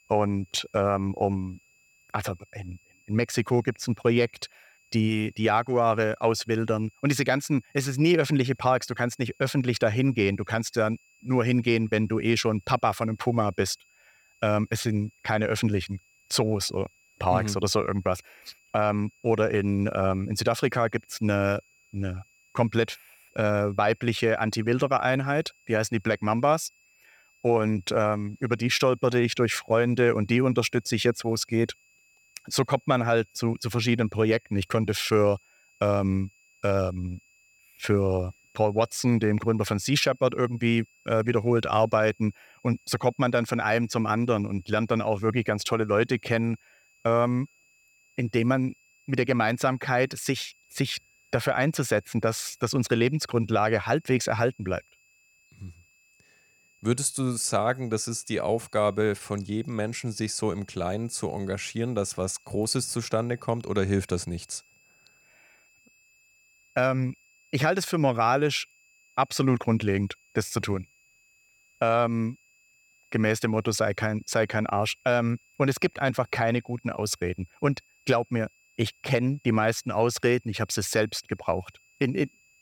und ähm, um, also in, in Mexiko gibt es ein Projekt, die, die Jaguare auswildern und diese ganzen, es ist nie öffentliche Parks, du kannst nicht öffentlich dahin gehen du kannst dann nur hingehen, wenn du eh schon Papa von einem Puma bist. Ähm, es sind keine öffentlichen Zoos oder Parks mhm. oder so irgendwas. Ähm, oder in, ähm, in Südafrika gibt es eine, eine komplett äh, weibliche Anti-Wilderer-Einheit, die heißen die Black Mambas und ähm, über die stolperte ich durch Freunde und die unterstütze ich jetzt, wo es geht. So kommt man halt zu, zu verschiedenen Projekten. Ich konnte für, ähm, ähm, für Paul Watson, dem Gründer von Sea Shepherd, irgendwie äh, wiederholt arbeiten. Und so kommt man dann von einem zum anderen und lernt dann auch wirklich ganz tolle Leute kennen, ähm, indem man mit der Gemeinsamkeit sich, sich dafür einzusetzen, dass, dass unsere Lebensgrundlage halbwegs erhalten bleibt. Würdest du sagen, das ist die Aufgabe von jedem Menschen, sich so im Kleinen zu engagieren, dass was Großes zustande kommt oder hilft das nichts? Ähm, ich halte es für moralisch absolut grundlegend, das zu tun. Ähm, gemäß dem Motto sei kein, sei kein Arsch. Ähm, und es gibt einfach keine guten Ausreden. Und glaub mir, ich kenne die meisten Ausreden, ich habe sie selbst gebraucht. In, in,